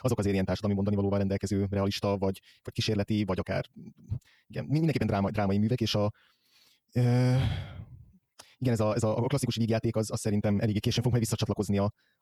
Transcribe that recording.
azok azért ilyen társadalmi mondani valóval rendelkező realista, vagy vagy kísérleti, vagy akár igen, mindenképpen dráma, drámai művek, és a e, igen, ez a, ez a, a klasszikus vígjáték az, az szerintem eléggé későn fog majd visszacsatlakozni a,